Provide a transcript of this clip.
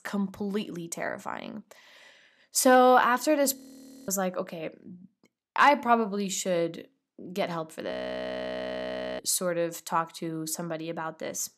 completely terrifying. So after this point, was like, okay, I probably should get help for this. sort of talk to somebody about this.